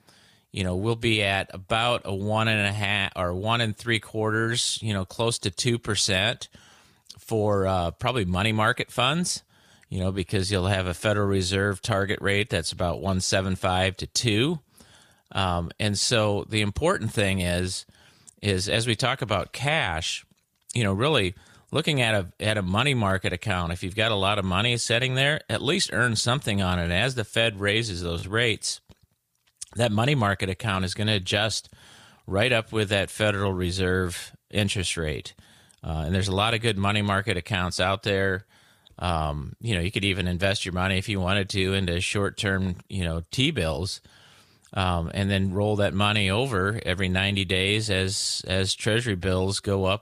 you know we'll be at about a one and a half or one and three quarters you know close to two percent for uh, probably money market funds you know because you'll have a federal reserve target rate that's about 175 to two um, and so the important thing is is as we talk about cash you know really looking at a at a money market account if you've got a lot of money sitting there at least earn something on it as the fed raises those rates that money market account is going to adjust right up with that federal reserve interest rate uh, and there's a lot of good money market accounts out there um, you know you could even invest your money if you wanted to into short-term you know t bills um, and then roll that money over every ninety days as as Treasury bills go